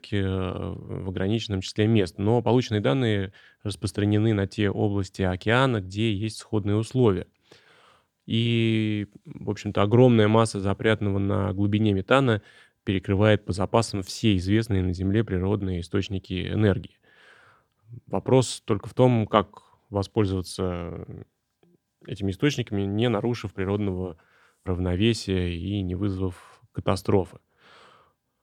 в ограниченном числе мест. Но полученные данные распространены на те области океана, где есть сходные условия. И, в общем-то, огромная масса запрятанного на глубине метана перекрывает по запасам все известные на Земле природные источники энергии. Вопрос только в том, как воспользоваться этими источниками, не нарушив природного равновесия и не вызвав катастрофы.